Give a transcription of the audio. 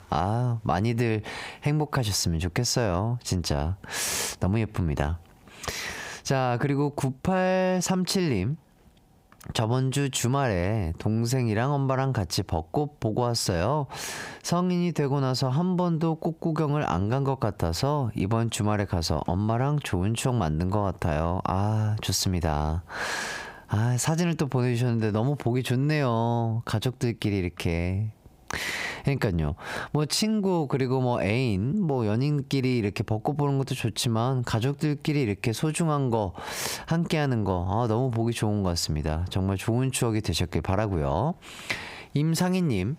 아, 많이들 행복하셨으면 좋겠어요. 진짜. 너무 예쁩니다. 자, 그리고 9837님 저번 주 주말에 동생이랑 엄마랑 같이 벚꽃 보고 왔어요. 성인이 되고 나서 한 번도 꽃 구경을 안간것 같아서 이번 주말에 가서 엄마랑 좋은 추억 만든 것 같아요. 아 좋습니다. 아 사진을 또 보내주셨는데 너무 보기 좋네요. 가족들끼리 이렇게 그러니까요. 뭐 친구 그리고 뭐 애인 뭐 연인끼리 이렇게 벚꽃 보는 것도 좋지만 가족들끼리 이렇게 소중한 거 함께하는 거아 너무 보기 좋은 것 같습니다. 정말 좋은 추억이 되셨길 바라고요. 임상인 님